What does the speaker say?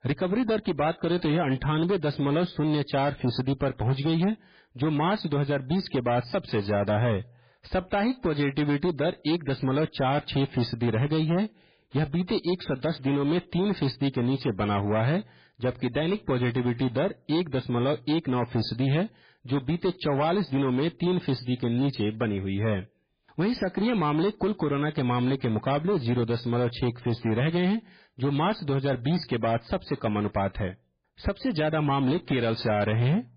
recovery दर की बात करें तो यह अंठानबे दशमलव शून्य चार फीसदी पर पहुंच गई है जो मार्च 2020 के बाद सबसे ज़्यादा है साप्ताहिक पॉजिटिविटी दर एक फीसदी रह गई है यह बीते 110 दिनों में तीन फीसदी के नीचे बना हुआ है जबकि दैनिक पॉजिटिविटी दर एक दशमलव एक नौ फीसदी है जो बीते 44 दिनों में तीन फीसदी के नीचे बनी हुई है वहीं सक्रिय मामले कुल कोरोना के मामले के मुकाबले जीरो दशमलव छः एक फीसदी रह गए हैं जो मार्च दो के बाद सबसे कम अनुपात है सबसे ज्यादा मामले केरल से आ रहे हैं